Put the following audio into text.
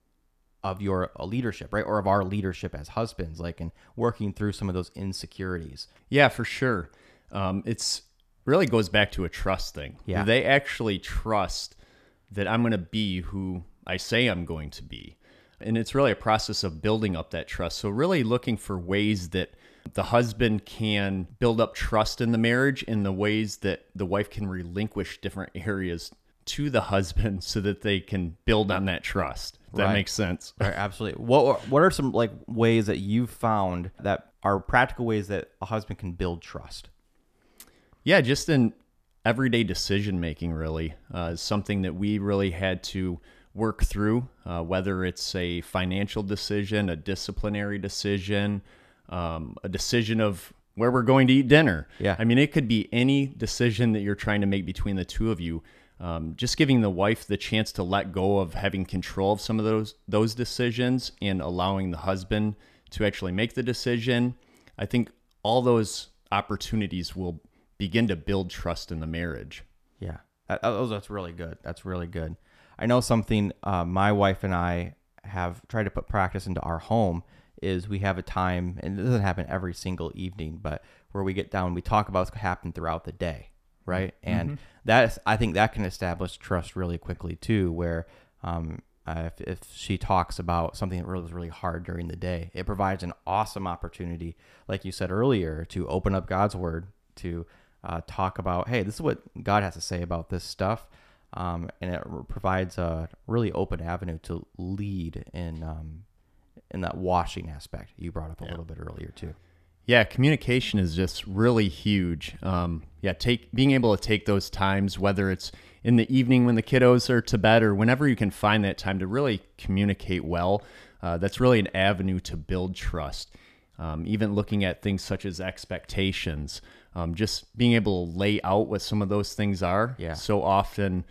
of your leadership, right, or of our leadership as husbands, like, and working through some of those insecurities. Yeah, for sure. Um, it's really goes back to a trust thing. Yeah, they actually trust that I'm going to be who I say I'm going to be, and it's really a process of building up that trust. So really looking for ways that. The husband can build up trust in the marriage in the ways that the wife can relinquish different areas to the husband, so that they can build on that trust. Right. That makes sense. Right, absolutely. What What are some like ways that you've found that are practical ways that a husband can build trust? Yeah, just in everyday decision making. Really, uh, is something that we really had to work through. Uh, whether it's a financial decision, a disciplinary decision. Um, a decision of where we're going to eat dinner yeah i mean it could be any decision that you're trying to make between the two of you um, just giving the wife the chance to let go of having control of some of those those decisions and allowing the husband to actually make the decision i think all those opportunities will begin to build trust in the marriage yeah oh that's really good that's really good i know something uh, my wife and i have tried to put practice into our home is we have a time and this doesn't happen every single evening but where we get down and we talk about what's happened throughout the day right and mm-hmm. that's i think that can establish trust really quickly too where um, if, if she talks about something that was really hard during the day it provides an awesome opportunity like you said earlier to open up God's word to uh, talk about hey this is what God has to say about this stuff um, and it provides a really open avenue to lead in um in that washing aspect, you brought up a yeah. little bit earlier too. Yeah, communication is just really huge. Um, yeah, take being able to take those times, whether it's in the evening when the kiddos are to bed or whenever you can find that time to really communicate well. Uh, that's really an avenue to build trust. Um, even looking at things such as expectations, um, just being able to lay out what some of those things are. Yeah. So often,